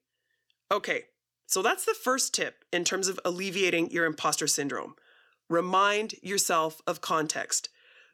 okay so that's the first tip in terms of alleviating your imposter syndrome remind yourself of context